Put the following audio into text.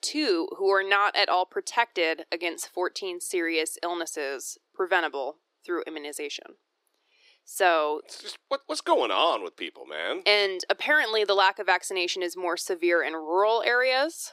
two who are not at all protected against 14 serious illnesses preventable through immunization. So, just, what, what's going on with people, man? And apparently, the lack of vaccination is more severe in rural areas.